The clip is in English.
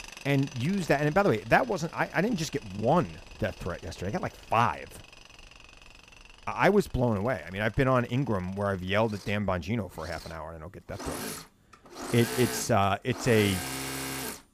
and use that. And by the way, that wasn't, I, I didn't just get one death threat yesterday, I got like five. I was blown away. I mean, I've been on Ingram where I've yelled at Dan Bongino for half an hour, and I don't get death threats. It, it's uh, it's a